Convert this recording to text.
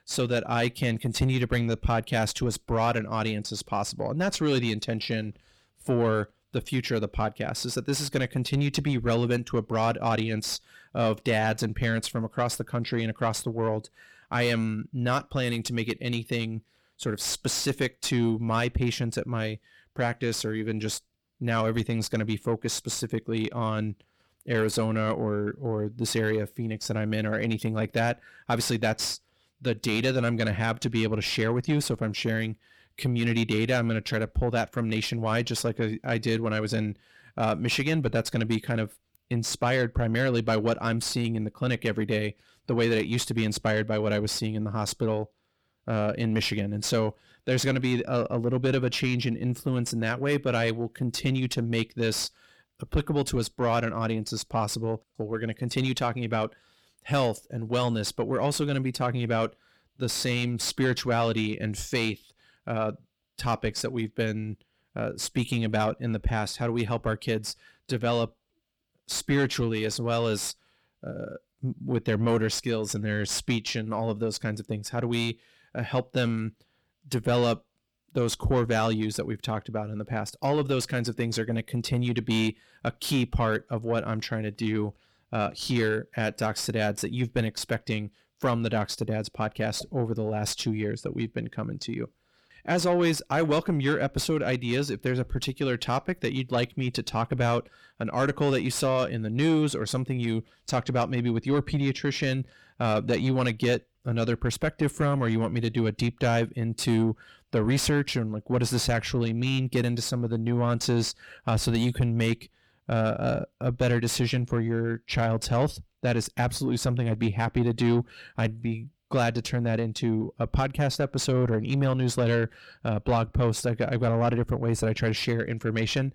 so that I can continue to bring the podcast to as broad an audience as possible. And that's really the intention for the future of the podcast: is that this is going to continue to be relevant to a broad audience of dads and parents from across the country and across the world. I am not planning to make it anything sort of specific to my patients at my practice, or even just now. Everything's going to be focused specifically on Arizona or or this area of Phoenix that I'm in, or anything like that. Obviously, that's the data that I'm going to have to be able to share with you. So, if I'm sharing community data, I'm going to try to pull that from nationwide, just like I did when I was in uh, Michigan. But that's going to be kind of Inspired primarily by what I'm seeing in the clinic every day, the way that it used to be inspired by what I was seeing in the hospital uh, in Michigan. And so there's going to be a, a little bit of a change in influence in that way, but I will continue to make this applicable to as broad an audience as possible. But we're going to continue talking about health and wellness, but we're also going to be talking about the same spirituality and faith uh, topics that we've been uh, speaking about in the past. How do we help our kids develop? Spiritually, as well as uh, with their motor skills and their speech, and all of those kinds of things? How do we uh, help them develop those core values that we've talked about in the past? All of those kinds of things are going to continue to be a key part of what I'm trying to do uh, here at Docs to Dads that you've been expecting from the Docs to Dads podcast over the last two years that we've been coming to you. As always, I welcome your episode ideas. If there's a particular topic that you'd like me to talk about, an article that you saw in the news or something you talked about maybe with your pediatrician uh, that you want to get another perspective from, or you want me to do a deep dive into the research and like what does this actually mean, get into some of the nuances uh, so that you can make uh, a better decision for your child's health, that is absolutely something I'd be happy to do. I'd be Glad to turn that into a podcast episode or an email newsletter, uh, blog post. I've got, I've got a lot of different ways that I try to share information.